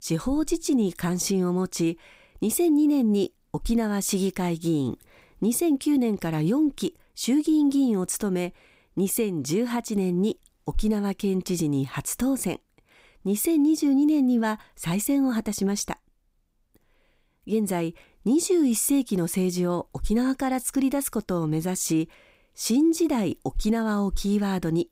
地方自治に関心を持ち2002年に沖縄市議会議員2009年から4期衆議院議員を務め2018年に沖縄県知事に初当選2022年には再選を果たしました現在21 21世紀の政治を沖縄から作り出すことを目指し、新時代沖縄をキーワードに